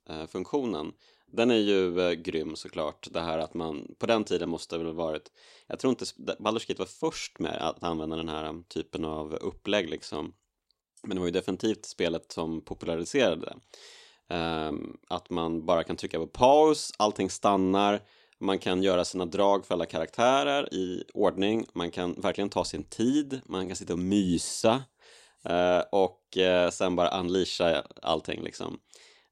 Eh, den är ju eh, grym såklart, det här att man på den tiden måste väl varit... Jag tror inte Balderskyt var först med att använda den här om, typen av upplägg liksom Men det var ju definitivt spelet som populariserade det eh, Att man bara kan trycka på paus, allting stannar, man kan göra sina drag för alla karaktärer i ordning, man kan verkligen ta sin tid, man kan sitta och mysa eh, och eh, sen bara unleasha allting liksom